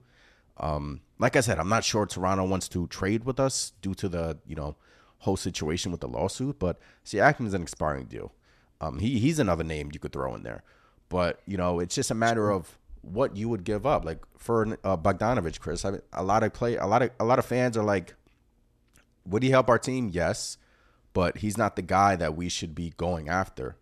Um, like I said, I'm not sure Toronto wants to trade with us due to the you know whole situation with the lawsuit. But Siakam is an expiring deal. Um, he he's another name you could throw in there. But you know, it's just a matter of what you would give up. Like for uh, Bogdanovich, Chris, I mean, a lot of play, a lot of a lot of fans are like, would he help our team? Yes. But he's not the guy that we should be going after.